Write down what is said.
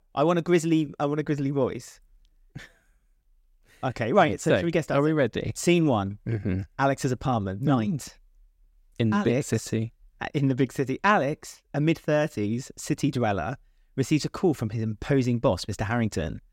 I want a grizzly. I want a grizzly voice. okay, right. So, so shall we guessed. Are we ready? Scene one. Mm-hmm. Alex's apartment. Nine. In the Alex, big city. In the big city. Alex, a mid-thirties city dweller, receives a call from his imposing boss, Mr. Harrington.